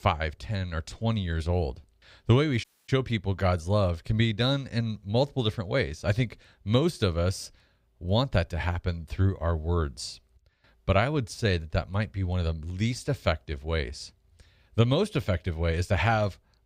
5, 10, or 20 years old. The way we show people God's love can be done in multiple different ways. I think most of us want that to happen through our words, but I would say that that might be one of the least effective ways. The most effective way is to have